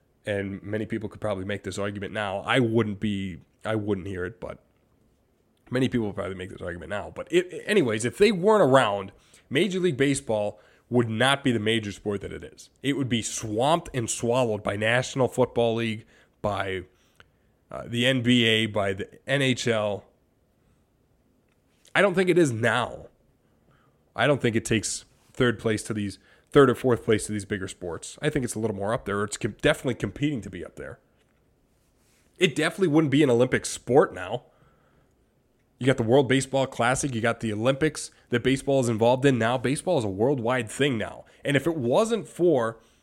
and many people could probably make this argument now. I wouldn't be—I wouldn't hear it, but many people would probably make this argument now. But it, anyways, if they weren't around, Major League Baseball would not be the major sport that it is. It would be swamped and swallowed by National Football League, by uh, the NBA, by the NHL. I don't think it is now. I don't think it takes third place to these third or fourth place to these bigger sports. I think it's a little more up there, it's com- definitely competing to be up there. It definitely wouldn't be an Olympic sport now. You got the World Baseball Classic. You got the Olympics that baseball is involved in. Now, baseball is a worldwide thing now. And if it wasn't for